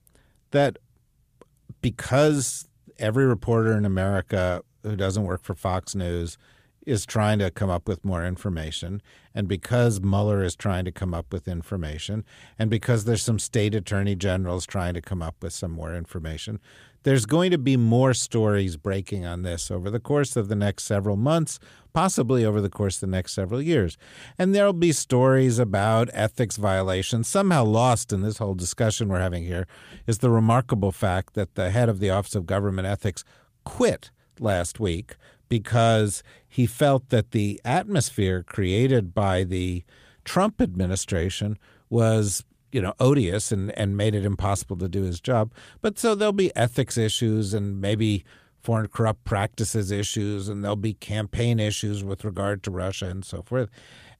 that because every reporter in America who doesn't work for Fox News. Is trying to come up with more information, and because Mueller is trying to come up with information, and because there's some state attorney generals trying to come up with some more information, there's going to be more stories breaking on this over the course of the next several months, possibly over the course of the next several years. And there'll be stories about ethics violations. Somehow lost in this whole discussion we're having here is the remarkable fact that the head of the Office of Government Ethics quit last week. Because he felt that the atmosphere created by the Trump administration was, you know, odious and, and made it impossible to do his job. But so there'll be ethics issues and maybe foreign corrupt practices issues and there'll be campaign issues with regard to Russia and so forth.